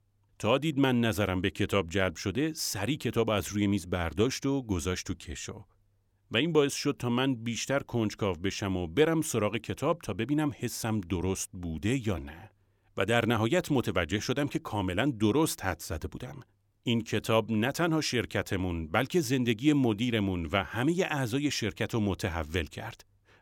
تا دید من نظرم به کتاب جلب شده سری کتاب از روی میز برداشت و گذاشت و کشو. و این باعث شد تا من بیشتر کنجکاو بشم و برم سراغ کتاب تا ببینم حسم درست بوده یا نه. و در نهایت متوجه شدم که کاملا درست حد زده بودم. این کتاب نه تنها شرکتمون بلکه زندگی مدیرمون و همه اعضای شرکت رو متحول کرد